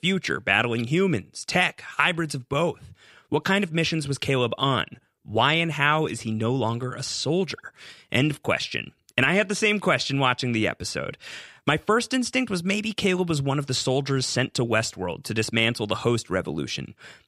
battling humans, tech, hybrids of both? What kind of missions was Caleb on? Why and how is he no longer a soldier? End of question. And I had the same question watching the episode. My first instinct was maybe Caleb was one of the soldiers sent to Westworld to dismantle the host revolution.